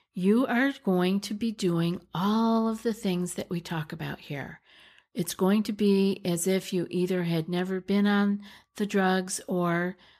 you are going to be doing all of the things that we talk about here it's going to be as if you either had never been on the drugs or